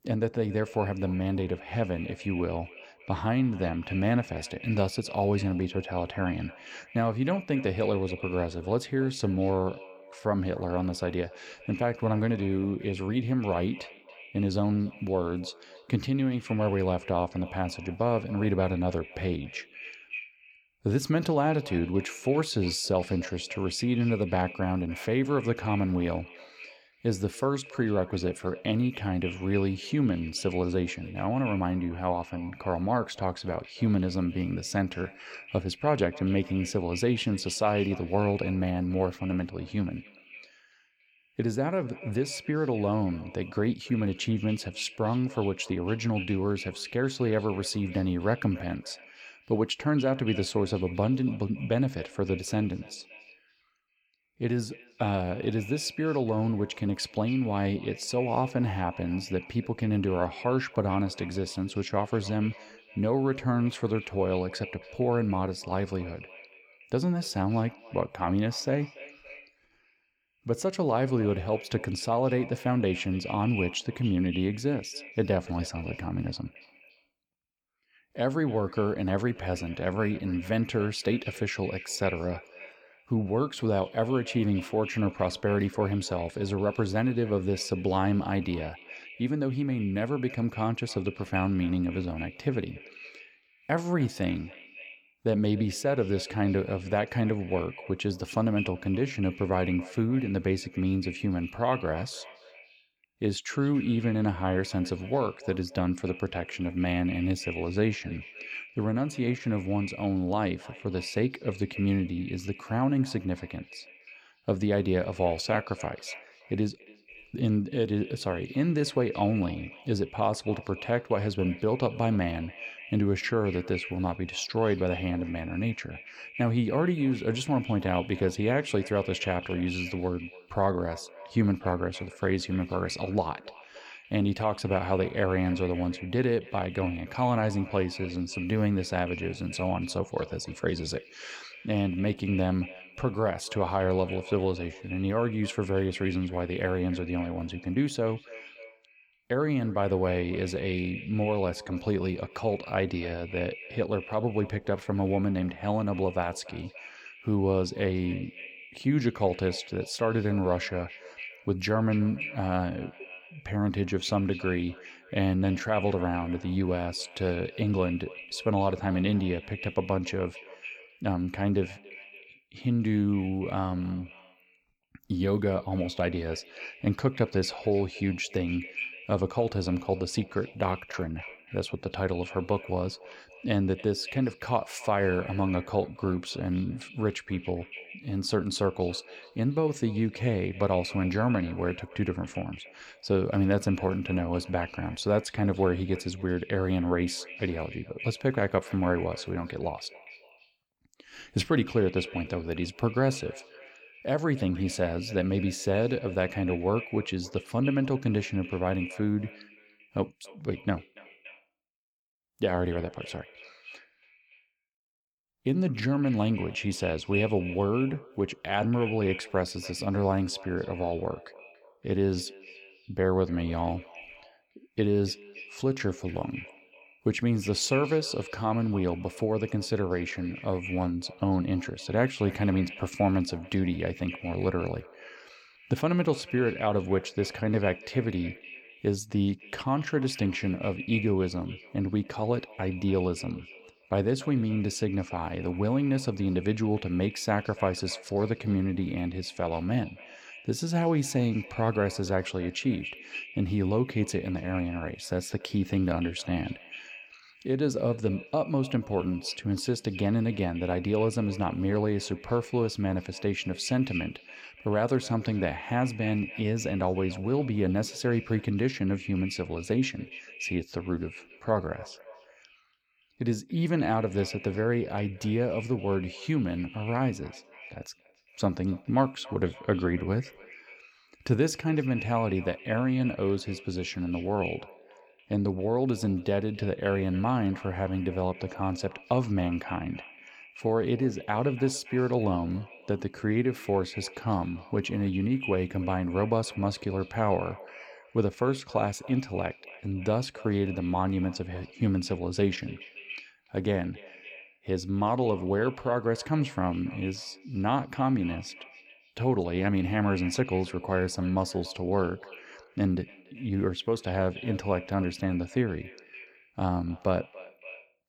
and that they therefore have the mandate of heaven, if you will, behind them to manifest it. And thus, it's always going to be totalitarian. Now, if you don't think that Hitler was a progressive, let's hear some more from Hitler on this idea. In fact, what I'm going to do is read him right in his own words, continuing from where we left off in the passage above, and read about another page. This mental attitude, which forces self-interest to recede into the background in favour of the commonweal, is the first prerequisite for any kind of really human civilization. Now, I want to remind you how often Karl Marx talks about humanism being the centre of his project in making civilization, society, the world, and man more fundamentally human. It is out of this spirit alone that great human achievements have sprung for which the original doers have scarcely ever received any recompense. But which turns out to be the source of abundant b- benefit for the descendants, it is uh, it is this spirit alone which can explain why it so often happens that people can endure a harsh but honest existence which offers them no returns for their toil except a poor and modest livelihood. Doesn't this sound like what communists say? But such a livelihood helps to consolidate the foundations on which the community exists. It definitely sounds like communism. Every worker and every peasant, every inventor, state official, etc, who works without ever achieving fortune or prosperity for himself, is a representative of this sublime idea, even though he may never become conscious of the profound meaning of his own activity. Everything that may be said of this kind of, of that kind of work, which is the fundamental condition of providing food and the basic means of human progress, is true even in a higher sense of work that is done for the protection of man and his civilization. The renunciation of one's own life for the sake of the community is the crowning significance of the idea of all sacrifice. It is in, it is sorry, in this way only is it possible to protect what has been built up by man and to assure that this will not be destroyed by the hand of man or nature. Now he already used I just want to point out because he actually throughout this chapter uses the word progress, human progress or the phrase human progress a lot. And he talks about how the Aryans are the ones who did it by going and colonizing places and subduing the savages and so on and so forth, as he phrases it, and making them progress to a higher level of civilization. And he argues for various reasons why the Aryans are the only ones who can do so. Aryan, by the way, is a more or less completely occult idea that Hitler probably picked up from a woman named Helena Blavatsky, who was a huge occultist that started in Russia with German. Uh, Parentage of some degree, and then traveled around the US to England, spent a lot of time in India, picked up a bunch of um, kind of Hindu um, yoga almost ideas, and cooked up this whole huge thing of occultism called the secret doctrine. That's what the title of her book was. And that this kind of caught fire among occult groups and rich people. In certain circles in both the UK, but also in Germany, where it took two different forms. So, I mean, that's important to know his background. So, that's kind of where he gets his weird Aryan race ideology. But let's pick back up from where he was so we don't get lost. It's pretty clear at this point, though, that he's progressive. Everything he says that may be said of that kind of work, which is the fundamental condition of providing food. Oh, wait, no. Yeah, I already read that part. Sorry. In the German language, he says, we have a word which admirably expresses this underlying spirit of all work. It is, bear with me, y'all, it is Flitzerfüllung, which means the service of common weal before the consideration of one's own interests. It actually kind of means performance of duty, I think, more literally. The fundamental spirit out of which this kind of activity is the contradistinction of egoism, and we call it idealism. By this we mean to signify the willingness of the individual to make sacrifices for the community and his fellow men. This is how he's saying progress is actually achieved, and he locates it in the Aryan race. That's the key thing to understand. It is of the utmost importance to insist again and again that idealism is not merely a superfluous manifestation of sentiment, but rather something that has been, is, and always will be a necessary precondition of human civilization. See, it's the root of progress. It is even out of this that the very idea of the word human arises. That's something Marx would have agreed with. To this kind of mentality, the Aryan owes his position in the world, and the world is indebted to the Aryan mind for having developed the concept of mankind. For it is out of this spirit alone that the creative force has come, which in a unique way combined robust muscular power with a first class intellect and thus created the monuments of human civilization. Again, his model of where progress comes from is not communist totally. I mean, hammers and sickles require some muscles to work, and you are supposed to have intellect to understand the theory. Um, but